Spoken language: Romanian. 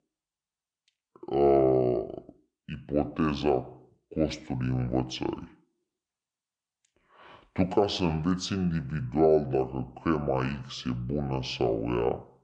ipoteza costului învățării. Tu ca să înveți individual dacă crema X e bună sau ea,